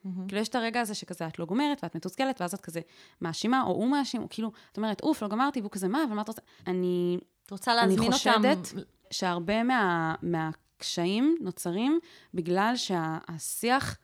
יש את הרגע הזה שכזה את לא גומרת ואת מתוסכלת ואז את כזה מאשימה או הוא מאשים, או כאילו, את אומרת, אוף, לא גמרתי, והוא כזה, מה, אבל מה את רוצה? אני חושדת שהרבה מהקשיים נוצרים בגלל שהשיח